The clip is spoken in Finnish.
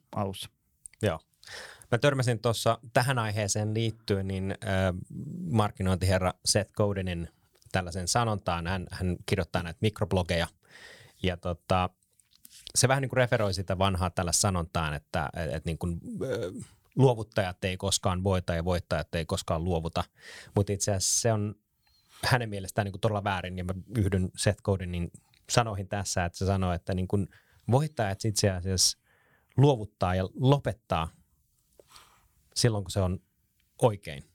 alussa. Joo. Mä törmäsin tuossa tähän aiheeseen liittyen niin äh, markkinointiherra Seth Godinin tällaisen sanontaan. Hän, hän kirjoittaa näitä mikroblogeja ja tota, se vähän niin kuin referoi sitä vanhaa tällä sanontaa, että, että, että niin kuin, ä, luovuttajat ei koskaan voita ja voittajat ei koskaan luovuta. Mutta itse asiassa se on hänen mielestään niin kuin todella väärin. Ja mä yhdyn set niin sanoihin tässä, että se sanoo, että niin kuin voittajat itse asiassa luovuttaa ja lopettaa silloin, kun se on oikein.